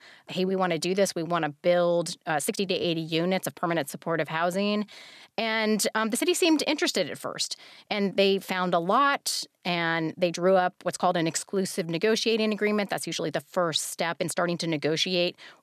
Hey, we want. To to do this, we want to build uh, 60 to 80 units of permanent supportive housing. And um, the city seemed interested at first. And they found a lot and they drew up what's called an exclusive negotiating agreement. That's usually the first step in starting to negotiate